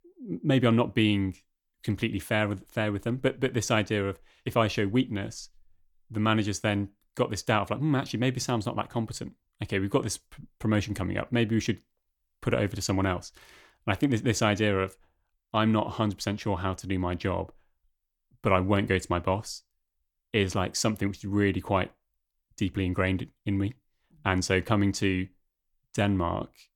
maybe I'm not being completely fair with fair with them, but but this idea of if I show weakness, the manager's then got this doubt of like, mm, actually, maybe Sam's not that competent. Okay, we've got this p- promotion coming up, maybe we should put it over to someone else. And I think this this idea of i'm not 100% sure how to do my job but i won't go to my boss is like something which is really quite deeply ingrained in me and so coming to denmark